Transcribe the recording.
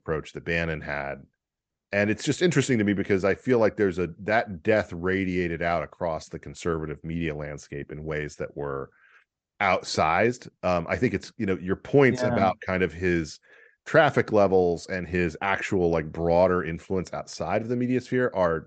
that Bannon had. And it's just interesting to me because I feel like there's a that death radiated out across the conservative media landscape in ways that were outsized. Um, I think it's you know your points yeah. about kind of his traffic levels and his actual like broader influence outside of the media sphere are